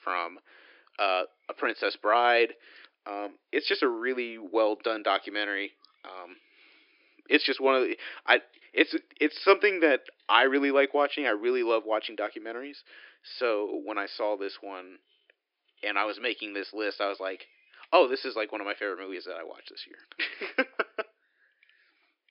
from uh, a Princess Bride. Um, it's just a really well done documentary. Um, it's just one of the i. It's it's something that I really like watching. I really love watching documentaries. So when I saw this one, and I was making this list, I was like, "Oh, this is like one of my favorite movies that I watched this year."